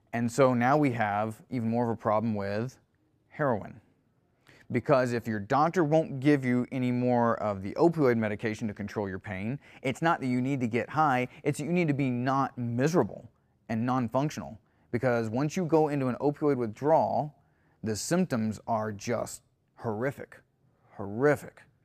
And so now we have even more of a problem with heroin. Because if your doctor won't give you any more of the opioid medication to control your pain, it's not that you need to get high, it's that you need to be not miserable and non functional. Because once you go into an opioid withdrawal, the symptoms are just horrific, horrific.